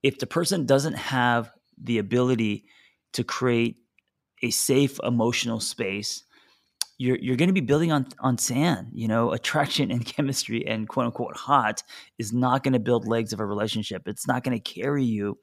If the person doesn't have the ability to create a safe emotional space, you're, you're gonna be building on, on sand. You know, attraction and chemistry and quote unquote hot is not gonna build legs of a relationship. It's not gonna carry you